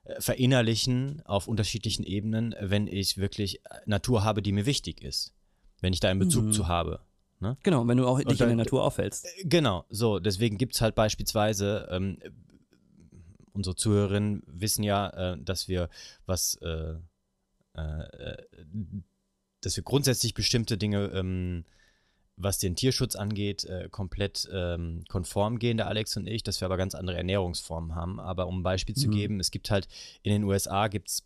verinnerlichen auf unterschiedlichen Ebenen, wenn ich wirklich Natur habe, die mir wichtig ist, wenn ich da einen Bezug mhm. zu habe. Ne? Genau, wenn du auch nicht in dann, der Natur aufhältst. Genau, so, deswegen gibt es halt beispielsweise, ähm, unsere Zuhörerinnen wissen ja, äh, dass wir was. Äh, dass wir grundsätzlich bestimmte Dinge, was den Tierschutz angeht, komplett konform gehen, der Alex und ich, dass wir aber ganz andere Ernährungsformen haben. Aber um ein Beispiel zu mhm. geben, es gibt halt, in den USA gibt es